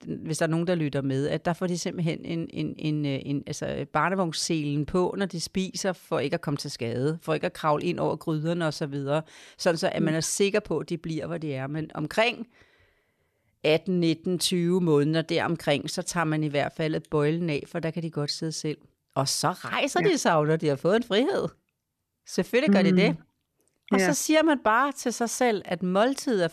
hvis der er nogen, der lytter med, at der får de simpelthen en, en, en, en altså på, når de spiser, for ikke at komme til skade, for ikke at kravle ind over gryderne osv., så videre, Sådan så, at man er sikker på, at de bliver, hvor de er. Men omkring 18, 19, 20 måneder deromkring, så tager man i hvert fald et bøjlen af, for der kan de godt sidde selv. Og så rejser ja. de sig, når de har fået en frihed. Selvfølgelig gør de det. Ja. Og så siger man bare til sig selv, at måltider